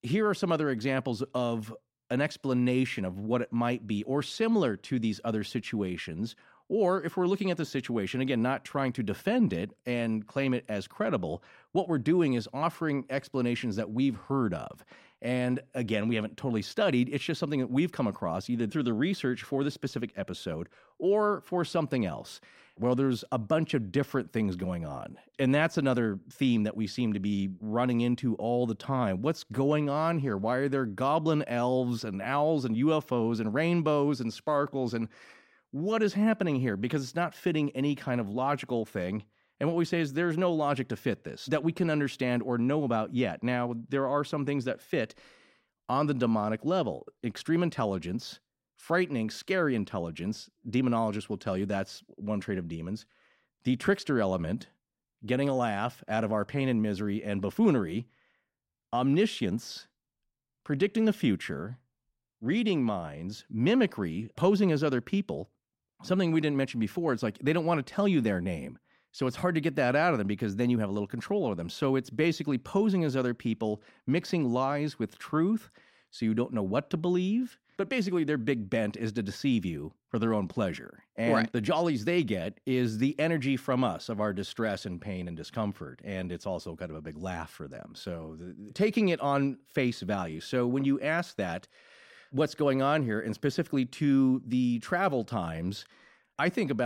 here are some other examples of an explanation of what it might be or similar to these other situations or if we're looking at the situation again not trying to defend it and claim it as credible what we're doing is offering explanations that we've heard of and again we haven't totally studied it's just something that we've come across either through the research for the specific episode or for something else well there's a bunch of different things going on and that's another theme that we seem to be running into all the time what's going on here why are there goblin elves and owls and ufo's and rainbows and sparkles and what is happening here? Because it's not fitting any kind of logical thing. And what we say is there's no logic to fit this that we can understand or know about yet. Now, there are some things that fit on the demonic level extreme intelligence, frightening, scary intelligence. Demonologists will tell you that's one trait of demons. The trickster element, getting a laugh out of our pain and misery and buffoonery. Omniscience, predicting the future, reading minds, mimicry, posing as other people. Something we didn't mention before, it's like they don't want to tell you their name. So it's hard to get that out of them because then you have a little control over them. So it's basically posing as other people, mixing lies with truth so you don't know what to believe. But basically, their big bent is to deceive you for their own pleasure. And right. the jollies they get is the energy from us of our distress and pain and discomfort. And it's also kind of a big laugh for them. So the, taking it on face value. So when you ask that, What's going on here, and specifically to the travel times, I think